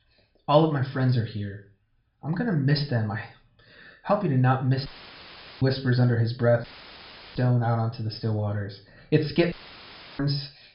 All of my friends are here. I'm gonna miss them. I. Help you to not miss whispers under his breath stone out onto the still waters. It skips times,